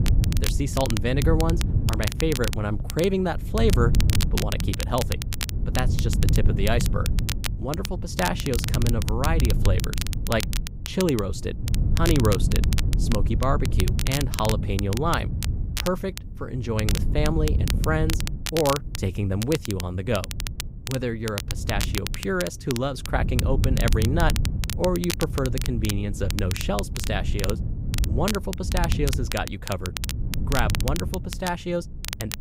Their sea salt and vinegar ones are my favorite when I'm craving that flavor, but want to keep it healthy. But that's just the tip of the iceberg. Wonderful pistachios come in a variety of flavors. Like chili roasted, honey roasted, smoky barbecue, and jalapeno lime, perfect for enjoying with family and friends or taking them with you on the go. Whether you're a pistachio purist who loves cracking open every nut or you prefer the convenience of no shells pistachios, Wonderful Pistachios has got you covered. Grab Wonderful Pistachios and